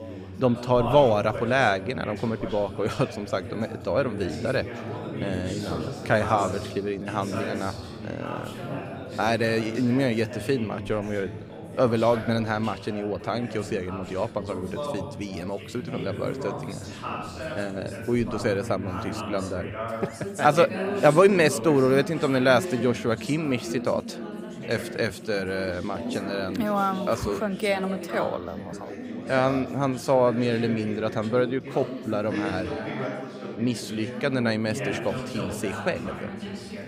de tar vara på lägena, de kommer tillbaka och gör, som sagt, de tar vidare. Eh, innan Kai Havertz kliver in i handlingarna. Eh, det är de gör en jättefin match. Och de gör ett, överlag med den här matchen i åtanke och segern mot Japan som har de gjort ett fint VM också utifrån deras förutsättningar. Det eh, mm. går ju inte att säga detsamma om Tyskland där. alltså, jag var ju mest orolig, jag vet inte om ni läste Joshua Kimmichs citat efter, efter matchen. Den, jo, han alltså, sjönk igenom ett hål eller vad. sånt. Han, han sa mer eller mindre att han började ju koppla de här misslyckandena i mästerskap till sig själv.